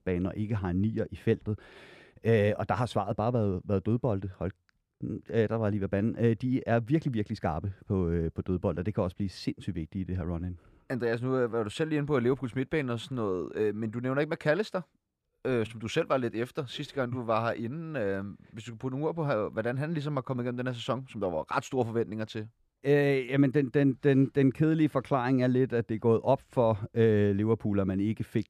og ikke har en nier i feltet. og der har svaret bare været været dødbolde. Æh, der var lige ved Æh, de er virkelig, virkelig skarpe på, øh, på dødbold, og det kan også blive sindssygt vigtigt i det her run-in. Andreas, nu øh, var du selv lige inde på Liverpools midtbane og sådan noget, øh, men du nævner ikke McAllister, øh, som du selv var lidt efter sidste gang, du var herinde. Øh, hvis du kunne putte nogle ord på, hvordan han ligesom har kommet igennem den her sæson, som der var ret store forventninger til. Æh, jamen den, den, den, den kedelige forklaring er lidt, at det er gået op for øh, Liverpool, at man ikke fik